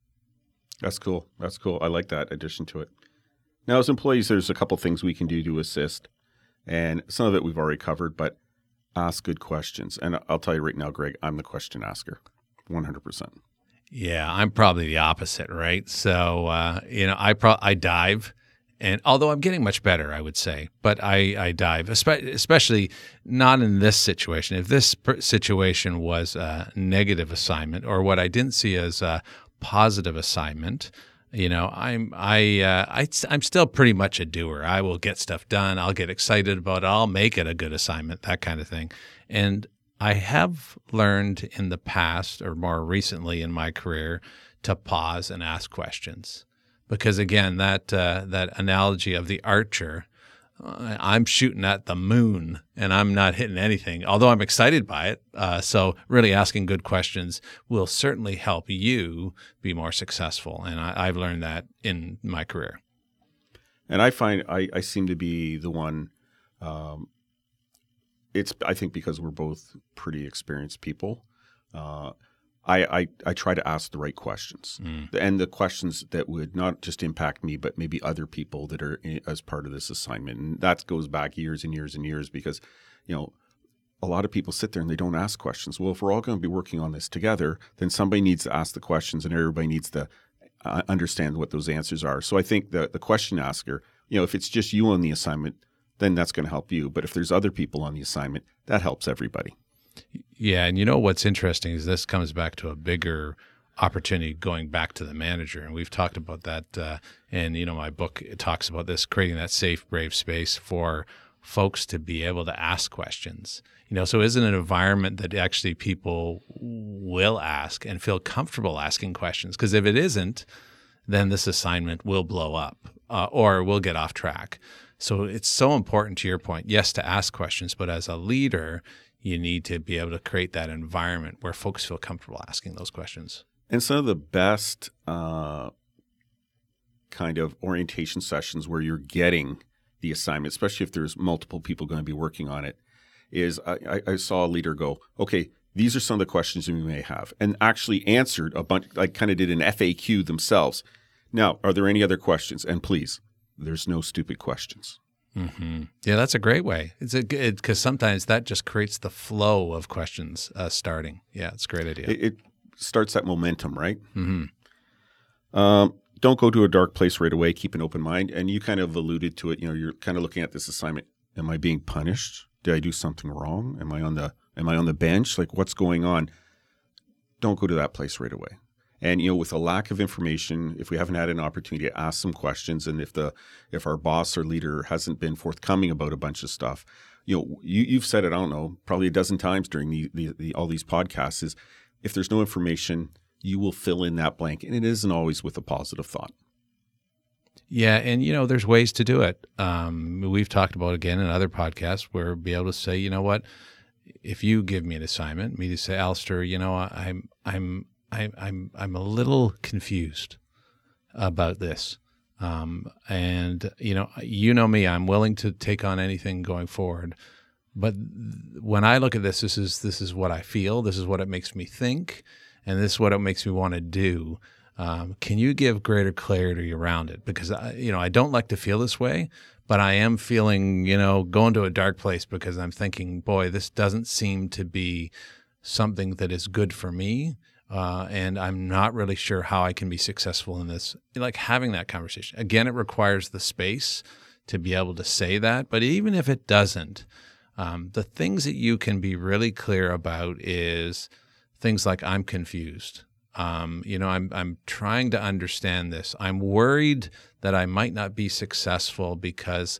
that's cool that's cool i like that addition to it now as employees there's a couple things we can do to assist and some of it we've already covered but ask good questions and i'll tell you right now greg i'm the question asker 100% yeah i'm probably the opposite right so uh, you know i pro- I dive and although i'm getting much better i would say but I, I dive especially not in this situation if this situation was a negative assignment or what i didn't see as a, Positive assignment, you know. I'm I, uh, I I'm still pretty much a doer. I will get stuff done. I'll get excited about it. I'll make it a good assignment, that kind of thing. And I have learned in the past, or more recently in my career, to pause and ask questions, because again, that uh, that analogy of the archer. I'm shooting at the moon and I'm not hitting anything, although I'm excited by it. Uh, so, really asking good questions will certainly help you be more successful. And I, I've learned that in my career. And I find I, I seem to be the one, um, it's, I think, because we're both pretty experienced people. Uh, I, I, I try to ask the right questions mm. and the questions that would not just impact me but maybe other people that are in, as part of this assignment and that goes back years and years and years because you know a lot of people sit there and they don't ask questions well if we're all going to be working on this together then somebody needs to ask the questions and everybody needs to uh, understand what those answers are so i think the, the question asker you know if it's just you on the assignment then that's going to help you but if there's other people on the assignment that helps everybody yeah and you know what's interesting is this comes back to a bigger opportunity going back to the manager and we've talked about that in uh, you know my book it talks about this creating that safe brave space for folks to be able to ask questions you know so is it an environment that actually people will ask and feel comfortable asking questions because if it isn't then this assignment will blow up uh, or we will get off track so it's so important to your point yes to ask questions but as a leader you need to be able to create that environment where folks feel comfortable asking those questions and some of the best uh, kind of orientation sessions where you're getting the assignment especially if there's multiple people going to be working on it is i, I saw a leader go okay these are some of the questions we may have and actually answered a bunch i like kind of did an faq themselves now are there any other questions and please there's no stupid questions Mm-hmm. Yeah, that's a great way. It's a good it, because sometimes that just creates the flow of questions uh, starting. Yeah, it's a great idea. It, it starts that momentum, right? Mm-hmm. Um, don't go to a dark place right away. Keep an open mind, and you kind of alluded to it. You know, you're kind of looking at this assignment. Am I being punished? Did I do something wrong? Am I on the am I on the bench? Like, what's going on? Don't go to that place right away and you know with a lack of information if we haven't had an opportunity to ask some questions and if the if our boss or leader hasn't been forthcoming about a bunch of stuff you know you, you've said it i don't know probably a dozen times during the, the, the all these podcasts is if there's no information you will fill in that blank and it isn't always with a positive thought yeah and you know there's ways to do it um we've talked about it again in other podcasts where be able to say you know what if you give me an assignment me to say alster you know i'm i'm I'm, I'm a little confused about this. Um, and you know, you know me, I'm willing to take on anything going forward. But when I look at this, this is, this is what I feel. This is what it makes me think, and this is what it makes me want to do. Um, can you give greater clarity around it? Because I, you know, I don't like to feel this way, but I am feeling, you know, going to a dark place because I'm thinking, boy, this doesn't seem to be something that is good for me. Uh, and I'm not really sure how I can be successful in this. like having that conversation. Again, it requires the space to be able to say that, but even if it doesn't, um, the things that you can be really clear about is things like I'm confused. Um, you know,'m I'm, I'm trying to understand this. I'm worried that I might not be successful because